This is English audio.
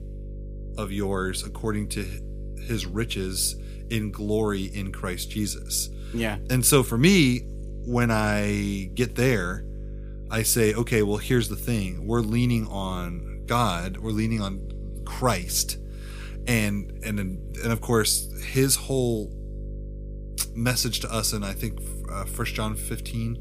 of yours according to his riches in glory in Christ Jesus. Yeah. And so for me, when I get there, I say, okay, well here's the thing. We're leaning on God, we're leaning on Christ. And and and of course, his whole Message to us, and I think First uh, John fifteen, he